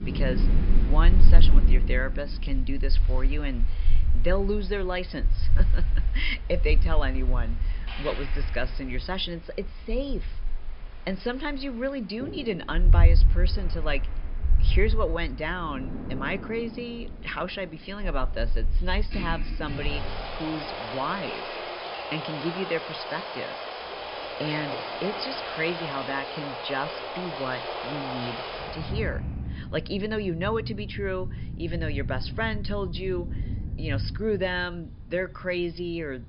because one session with your therapist can do this for you and they'll lose their license if they tell anyone what was discussed in your session. It's it's safe. And sometimes you really do need an unbiased person to like Here's what went down. Am I crazy? How should I be feeling about this? It's nice to have somebody who's wise and can give you their perspective. And it's just crazy how that can just be what you need to hear. Like, even though you know it to be true, even though your best friend told you, you know, screw them, they're crazy or